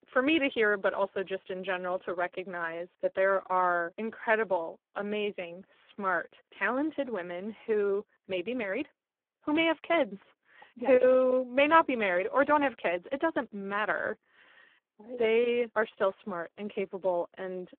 for me to hear but also just in general to recognize that there are incredible amazing smart talented women who may be married who may have kids, yes. who may not be married or don't have kids, it doesn't matter. They are still smart and capable and